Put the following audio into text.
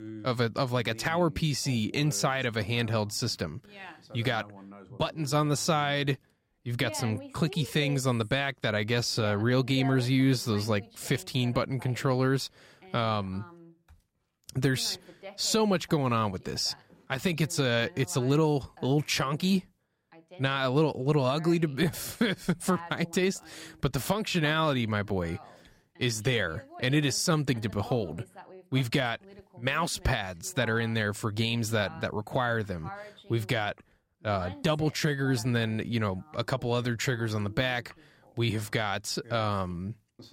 of a, of like a tower PC inside of a handheld system. You got buttons on the side. You've got some clicky things on the back that I guess uh, real gamers use. Those like fifteen button controllers. Um, there's so much going on with this I think it's a it's a little a little chunky not a little a little ugly to be, for my taste, but the functionality my boy is there and it is something to behold we've got mouse pads that are in there for games that that require them we've got uh double triggers and then you know a couple other triggers on the back we have got um